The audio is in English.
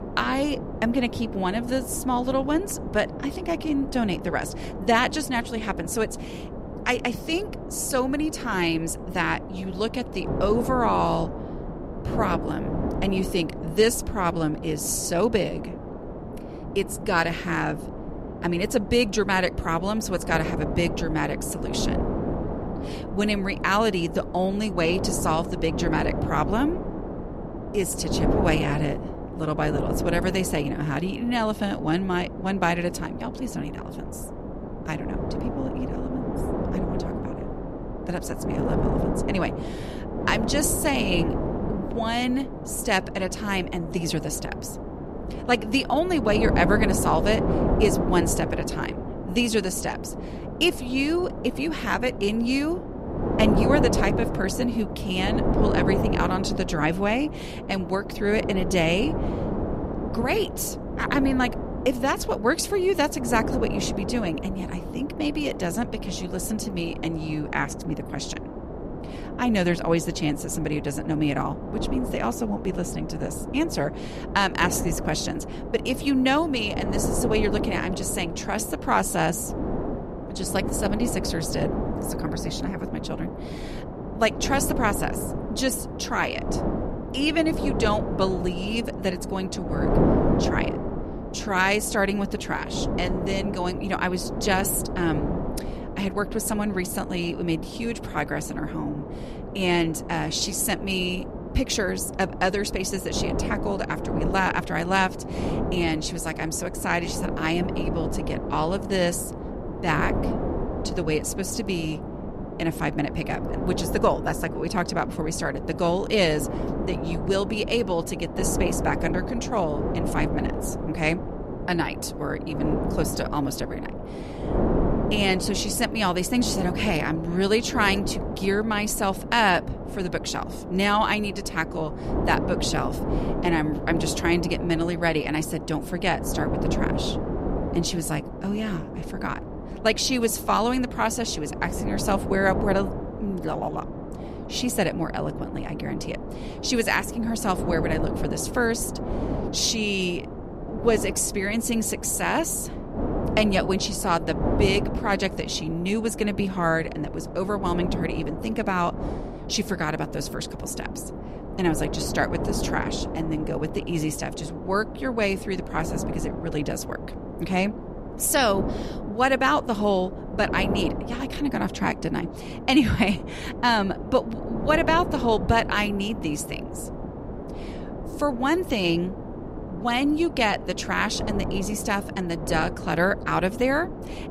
I, I'm going to keep one of the small little ones, but I think I can donate the rest. That just naturally happens. So it's, I, I think so many times that you look at the overall problem and you think this problem is so big. It's got to have, I mean, it's a big dramatic problem. So it's got to have a big dramatic solution. When in reality, the only way to solve the big dramatic problem is to chip away at it little by little it's whatever they say you know how to eat an elephant one bite, one bite at a time y'all please don't eat elephants i don't know do people eat elephants i don't want to talk about it that upsets me i love elephants anyway i'm just saying one step at a time and these are the steps like the only way you're ever going to solve it is one step at a time these are the steps if you if you have it in you and you are the type of person who can pull everything out onto the driveway and work through it in a day great i mean like if that's what works for you that's exactly what you should be doing and yet i think maybe it doesn't because you listened to me and you asked me the question i know there's always the chance that somebody who doesn't know me at all which means they also won't be listening to this answer um, ask these questions but if you know me and this is the way you're looking at it, i'm just saying trust the process just like the 76ers did this is a conversation i have with my children like trust the process just try it even if you don't believe that it's going to work try it try starting with the trash and then going you know i was just um, i had worked with someone recently we made huge progress in our home and uh, she sent me pictures of other spaces that she had tackled after we left la- after i left and she was like i'm so excited she said i am able to get all of this back to the way it's supposed to be in a 5-minute pickup and which is the goal that's like what we talked about before we started the goal is that you will be able to get this space back under control in 5 minutes okay a night or even close to almost every night and so she sent me all these things she said okay i'm really trying to gear myself up for the bookshelf now i need to tackle that bookshelf and i'm i'm just trying to get mentally ready and i said don't forget start with the trash and she was like oh yeah i forgot like she was following the process she was asking herself where where to la la la she said it more eloquently i guarantee it she was asking herself where would i look for this first she was experiencing success and yet when she saw the big project that she knew was going to be hard and that was overwhelming to her to even think about she forgot about those first couple steps and i was like just start with this trash and then go with the easy stuff just work your way through the process because it really does work okay so, what about the whole but I need. Yeah, I kind of got off track, didn't I? Anyway, um but w- what about the whole but I need these things? For one thing, when you get the trash and the easy stuff and the duh clutter out of there